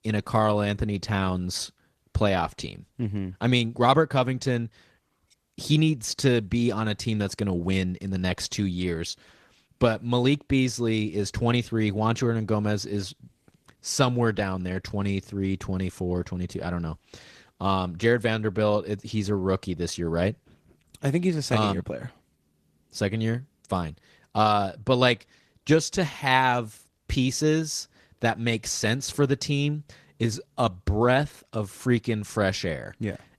in a Carl Anthony Towns playoff team. Mm-hmm. I mean, Robert Covington he needs to be on a team that's going to win in the next two years. But Malik Beasley is 23. Juan Jordan Gomez is somewhere down there. 23, 24, 22. I don't know. Um, Jared Vanderbilt, it, he's a rookie this year, right? I think he's a second um, year player. Second year. Fine. Uh, but like just to have pieces that make sense for the team is a breath of freaking fresh air. Yeah.